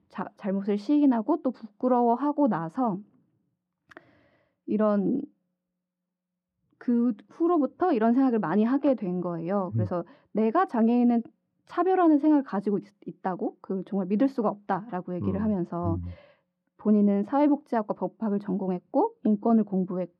자, 잘못을 시인하고 또 부끄러워하고 나서 이런, 그 후로부터 이런 생각을 많이 하게 된 거예요. 그래서 음. 내가 장애인은 차별하는 생각을 가지고 있, 있다고, 그걸 정말 믿을 수가 없다라고 얘기를 하면서 본인은 사회복지학과 법학을 전공했고, 인권을